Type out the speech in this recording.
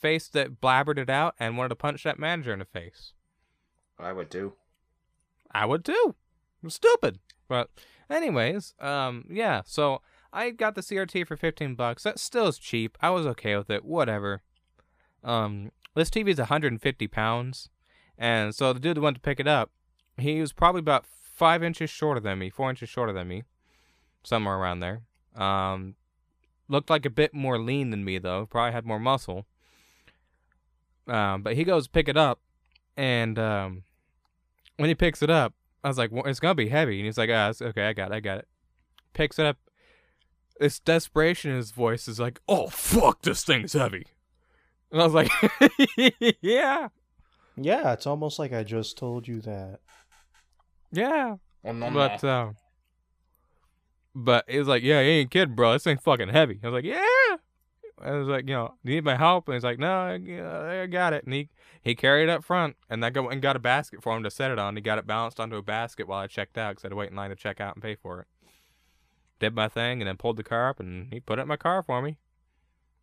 face that blabbered it out and wanted to punch that manager in the face. I would do. I would too. It was stupid. But. Anyways, um, yeah, so I got the CRT for fifteen bucks. That still is cheap. I was okay with it. Whatever. Um, this TV is hundred and fifty pounds, and so the dude that went to pick it up. He was probably about five inches shorter than me, four inches shorter than me, somewhere around there. Um, looked like a bit more lean than me, though. Probably had more muscle. Um, but he goes to pick it up, and um, when he picks it up. I was like, well, it's going to be heavy. And he's like, ah, oh, okay, I got it, I got it. Picks it up. This desperation in his voice is like, oh, fuck, this thing's heavy. And I was like, yeah. Yeah, it's almost like I just told you that. Yeah. But it's uh, was like, yeah, you ain't kidding, bro. This thing's fucking heavy. I was like, Yeah. I was like you know do you need my help and he's like no I, you know, I got it and he, he carried it up front and I go and got a basket for him to set it on he got it balanced onto a basket while I checked out because I'd wait in line to check out and pay for it did my thing and then pulled the car up and he put it in my car for me